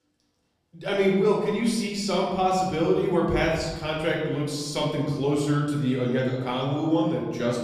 I mean, Will, can you see some possibility where Pat's contract looks something closer to the Onyeka Kongwu one that just